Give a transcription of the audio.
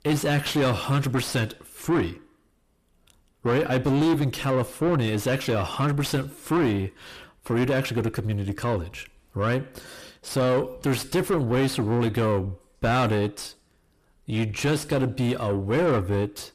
it's actually 100% free, right? I believe in California, it's actually 100% free for you to actually go to community college, right? So there's different ways to really go about it. You just got to be aware of it